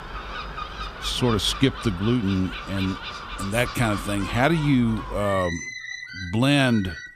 sort of skip the gluten and and that kind of thing how do you um, blend